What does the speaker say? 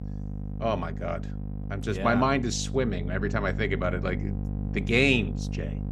oh my god i'm just yeah. my mind is swimming every time i think about it like the games jay